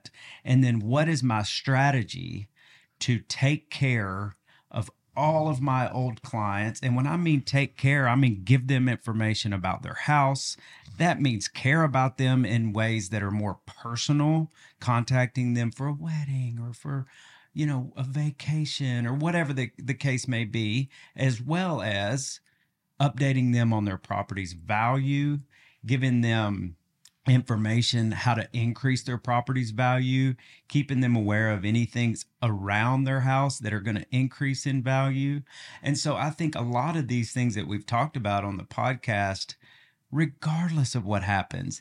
And then, what is my strategy to take care of? All of my old clients. And when I mean take care, I mean give them information about their house. That means care about them in ways that are more personal, contacting them for a wedding or for, you know, a vacation or whatever the, the case may be, as well as updating them on their property's value, giving them information how to increase their property's value, keeping them aware of any things around their house that are going to increase in value. And so I think a lot of these things that we've talked about on the podcast, regardless of what happens,